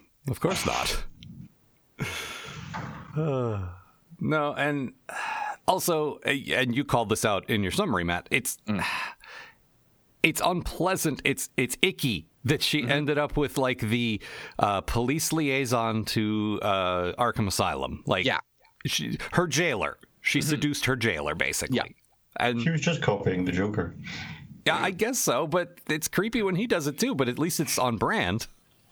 Of course not. no, and also, and you called this out in your summary, Matt. It's. it's unpleasant it's it's icky that she mm-hmm. ended up with like the uh, police liaison to uh, arkham asylum like yeah She's, her jailer she mm-hmm. seduced her jailer basically yeah. and she was just copying the joker yeah, yeah i guess so but it's creepy when he does it too but at least it's on brand